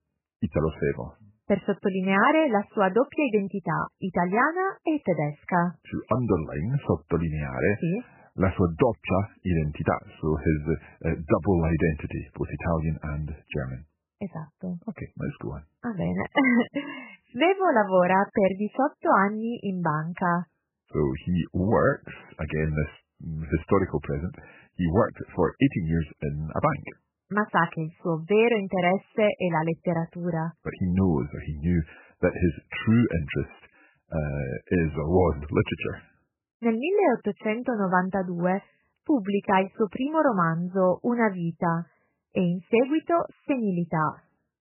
Italo Svevo. Per sottolineare la sua doppia identità, italiana e tedesca. To underline, sottolineare, sì. la sua doppia identità. So, his uh, double identity, both Italian and German. Esatto. Ok, let's go on. Va ah, bene. Svevo lavora per 18 anni in banca. So, he works, again this historical present, he worked for 18 years in a bank. Ma sa che il suo vero interesse è la letteratura. Nel 1892 pubblica il suo primo romanzo Una vita e in seguito Senilità.